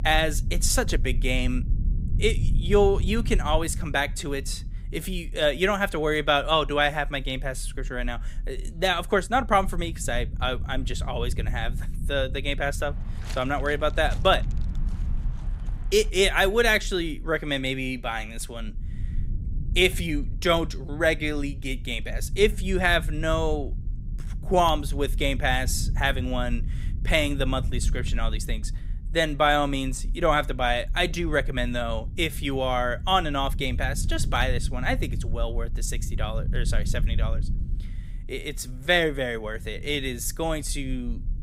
as it's such a big game. It, you'll you can always come back to it if you uh, you don't have to worry about oh do I have my Game Pass subscription right now. Now of course not a problem for me cuz I, I I'm just always going to have the the Game Pass stuff. So I'm not worried about that, but it, it I would actually recommend maybe buying this one if you don't regularly get Game Pass. If you have no Qualms with Game Pass, having one, paying the monthly subscription, all these things, then by all means, you don't have to buy it. I do recommend, though, if you are on and off Game Pass, just buy this one. I think it's well worth the $60, or sorry, $70. It's very, very worth it. It is going to